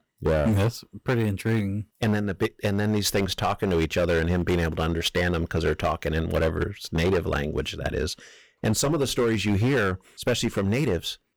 Yeah. That's pretty intriguing. And then the, and then these things talking to each other and him being able to understand them because they're talking in whatever's native language that is. And some of the stories you hear, especially from natives,